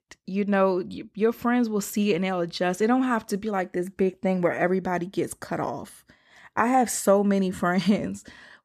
You know, your friends will see it and they'll adjust. It don't have to be like this big thing where everybody gets cut off. I have so many friends